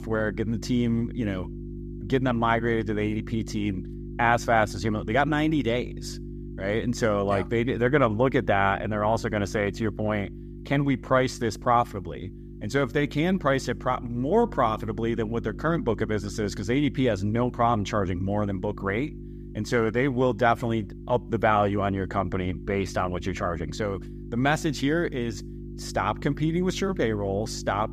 getting the team you know getting them migrated to the adp team as fast as human. You know. they got 90 days right and so like yeah. they they're going to look at that and they're also going to say to your point can we price this profitably and so if they can price it pro- more profitably than what their current book of business is, because adp has no problem charging more than book rate, and so they will definitely up the value on your company based on what you're charging. so the message here is stop competing with your sure payroll, stop